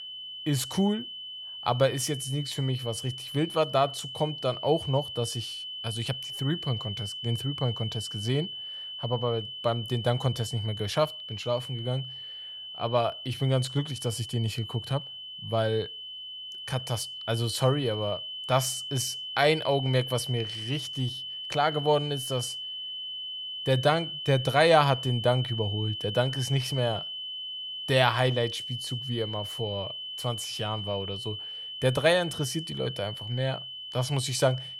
Ist cool, aber ist jetzt nichts für mich, was richtig wild war. Dazu kommt dann auch noch, dass ich, also, ich habe den Three-Point-Contest gesehen. Habe aber beim den Dank Contest nicht mehr geschafft, bin schlafen gegangen, aber ich bin ganz glücklich, dass ich den nicht geguckt habe, weil Katast- also sorry, aber das ist ein Augenmerk, was mir richtig klar geworden ist, dass der Dank, der Dreier hat den Dank überholt. Der Dank ist nicht mehr der Highlight Spielzug wie er mal vor 20 Jahren war oder so. Der Dreier interessiert die Leute einfach mehr. Das muss ich sagen.